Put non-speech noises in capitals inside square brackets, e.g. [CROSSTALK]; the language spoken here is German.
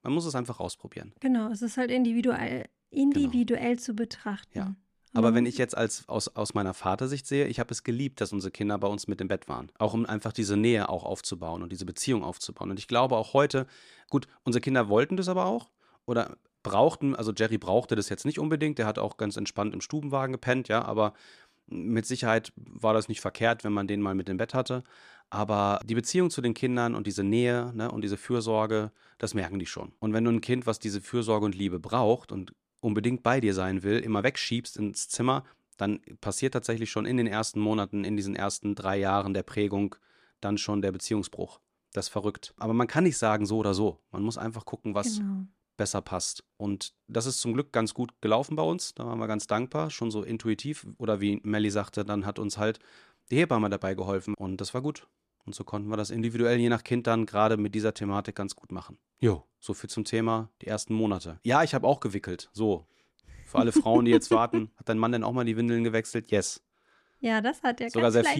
Man muss es einfach rausprobieren. Genau, es ist halt individuell, individuell genau. zu betrachten. Ja, Aber mhm. wenn ich jetzt als, aus, aus meiner Vatersicht sehe, ich habe es geliebt, dass unsere Kinder bei uns mit im Bett waren. Auch um einfach diese Nähe auch aufzubauen und diese Beziehung aufzubauen. Und ich glaube auch heute, gut, unsere Kinder wollten das aber auch. Oder Brauchten, also Jerry brauchte das jetzt nicht unbedingt, der hat auch ganz entspannt im Stubenwagen gepennt, ja, aber mit Sicherheit war das nicht verkehrt, wenn man den mal mit im Bett hatte. Aber die Beziehung zu den Kindern und diese Nähe ne, und diese Fürsorge, das merken die schon. Und wenn du ein Kind, was diese Fürsorge und Liebe braucht und unbedingt bei dir sein will, immer wegschiebst ins Zimmer, dann passiert tatsächlich schon in den ersten Monaten, in diesen ersten drei Jahren der Prägung, dann schon der Beziehungsbruch. Das ist verrückt. Aber man kann nicht sagen, so oder so. Man muss einfach gucken, was. Genau. Besser passt. Und das ist zum Glück ganz gut gelaufen bei uns. Da waren wir ganz dankbar. Schon so intuitiv. Oder wie Melly sagte, dann hat uns halt die Hebamme dabei geholfen. Und das war gut. Und so konnten wir das individuell, je nach Kind, dann gerade mit dieser Thematik ganz gut machen. Jo. So viel zum Thema die ersten Monate. Ja, ich habe auch gewickelt. So. Für alle Frauen, die jetzt [LAUGHS] warten, hat dein Mann denn auch mal die Windeln gewechselt? Yes. Ja, das hat er. Sogar ganz sehr